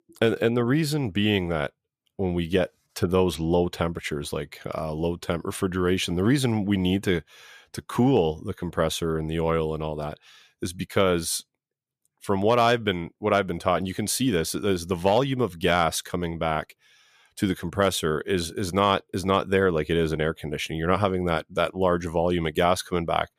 and and the reason being that when we get to those low temperatures like uh low temp- refrigeration, the reason we need to to cool the compressor and the oil and all that is because from what i've been what I've been taught, and you can see this is the volume of gas coming back. To the compressor is is not is not there like it is in air conditioning. You're not having that that large volume of gas coming back